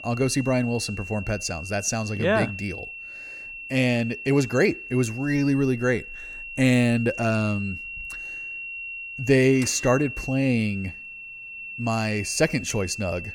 I'll go see Brian Wilson perform Pet Sounds. That sounds like a yeah. big deal." And it was great. It was really, really great. And um they started playing my second choice nug